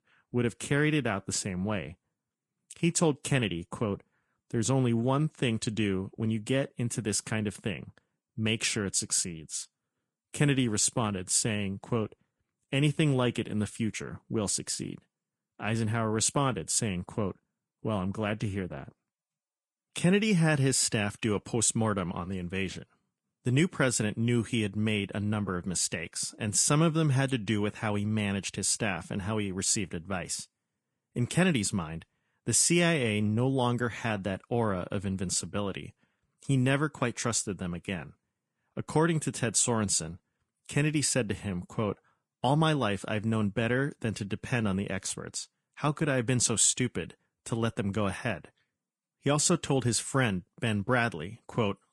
would have carried it out the same way. He told Kennedy quote, There's only one thing to do when you get into this kind of thing make sure it succeeds. Kennedy responded saying, quote, anything like it in the future will succeed. Eisenhower responded, saying, quote, Well, I'm glad to hear that. Kennedy had his staff do a postmortem on the invasion. The new president knew he had made a number of mistakes, and some of them had to do with how he managed his staff and how he received advice. In Kennedy's mind, the CIA no longer had that aura of invincibility. He never quite trusted them again. According to Ted Sorensen, Kennedy said to him, quote, All my life I've known better than to depend on the experts. How could I have been so stupid to let them go ahead? He also told his friend Ben Bradley, quote,